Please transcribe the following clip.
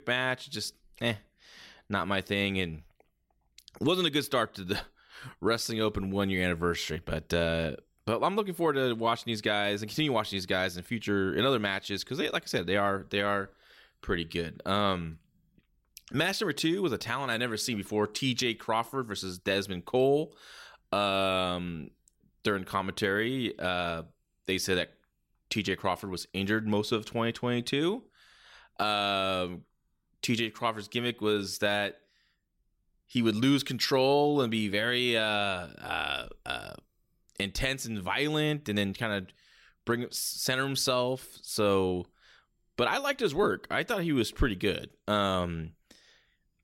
match just eh, not my thing and it wasn't a good start to the wrestling open one year anniversary but uh but i'm looking forward to watching these guys and continue watching these guys in future in other matches because like i said they are they are pretty good um match number two was a talent i never seen before tj crawford versus desmond cole um During commentary, uh, they said that TJ Crawford was injured most of 2022. Uh, TJ Crawford's gimmick was that he would lose control and be very uh, uh, uh, intense and violent, and then kind of bring center himself. So, but I liked his work. I thought he was pretty good. Um,